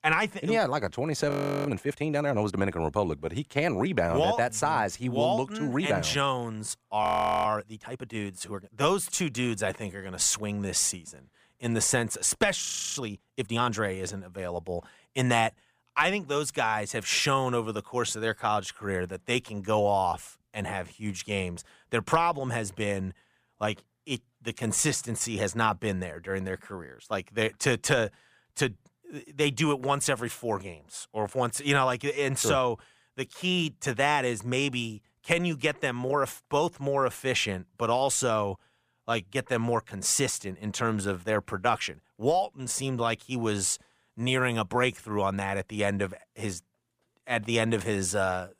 And I think Yeah, like a 27 and 15 down there. I know it was Dominican Republic, but he can rebound Wal- at that size. He Walton will look to rebound. And Jones are the type of dudes who are those two dudes I think are going to swing this season, in the sense, especially if DeAndre isn't available, in that I think those guys have shown over the course of their college career that they can go off and have huge games. Their problem has been like the consistency has not been there during their careers like they to to to they do it once every four games or if once you know like and sure. so the key to that is maybe can you get them more both more efficient but also like get them more consistent in terms of their production walton seemed like he was nearing a breakthrough on that at the end of his at the end of his uh,